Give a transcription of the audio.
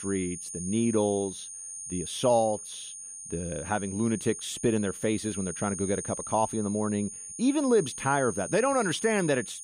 the needles, the assaults, the having lunatics spit in their faces when they're trying to go get a cup of coffee in the morning. Even Libs tire of that. They don't understand that it's